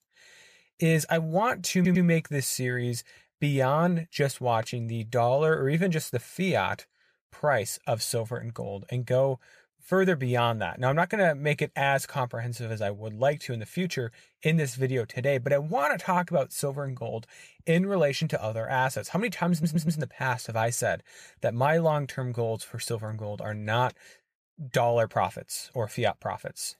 is I want to make this series beyond just watching the dollar or even just the fiat price of silver and gold and go. Further beyond that. Now, I'm not going to make it as comprehensive as I would like to in the future in this video today, but I want to talk about silver and gold in relation to other assets. How many times in the past have I said that my long-term goals for silver and gold are not dollar profits or fiat profits?